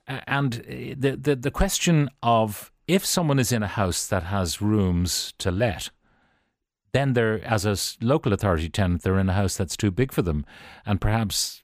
And the, the, the question of if someone is in a house that has rooms to let, then they're, as a local authority tenant, they're in a house that's too big for them. And perhaps